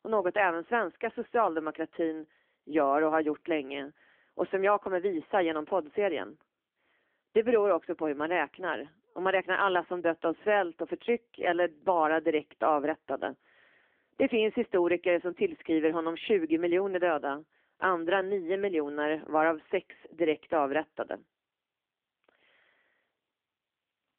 och något även svenska socialdemokratin gör och har gjort länge och som jag kommer visa genom poddserien. Det beror också på hur man räknar. Om man räknar alla som dött av svält och förtryck eller bara direkt avrättade. Det finns historiker som tillskriver honom 20 miljoner döda, andra 9 miljoner, varav 6 direkt avrättade.